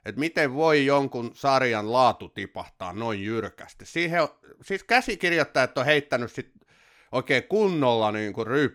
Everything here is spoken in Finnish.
Että miten voi jonkun sarjan laatu tipahtaa noin jyrkästi? Siihen on, siis käsikirjoittajat on heittänyt sit oikein kunnolla niin kuin